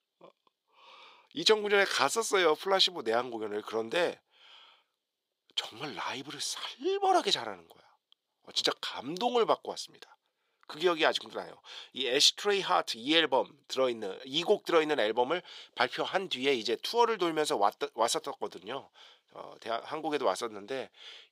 2009년에 갔었어요. 플라시보 내한공연을. 그런데 정말 라이브를 살벌하게 잘하는 거야. 진짜 감동을 받고 왔습니다. 그 기억이 아직 도 나요. 이애스트레이하트이 앨범 들어있는 이곡 들어있는 앨범을 발표한 뒤에 이제 투어를 돌면서 왔, 왔었거든요. 어, 대학, 한국에도 왔었는데